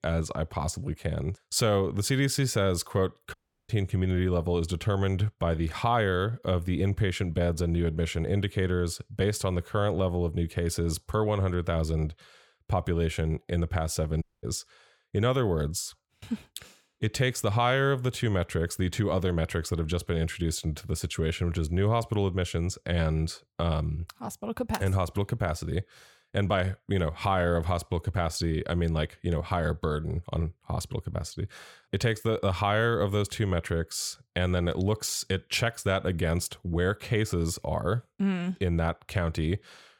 as i possibly can so the cdc says quote covid-19 community level is determined by the higher of the inpatient beds and new admission indicators based on the current level of new cases per 100000 population in the past seven days in other words it takes the higher of the two metrics the two other metrics that have just been introduced into the situation which is new hospital admissions and um, hospital capacity and hospital capacity and by you know higher of hospital capacity i mean like you know higher burden on hospital capacity it takes the, the higher of those two metrics and then it looks it checks that against where cases are mm. in that county